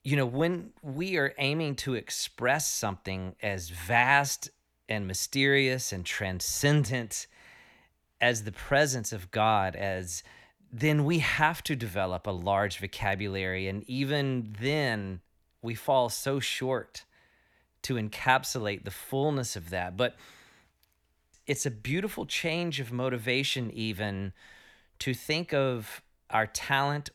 you know, when we are aiming to express something as vast and mysterious and transcendent as the presence of God, as then we have to develop a large vocabulary. And even then, we fall so short to encapsulate the fullness of that. But it's a beautiful change of motivation even to think of our talent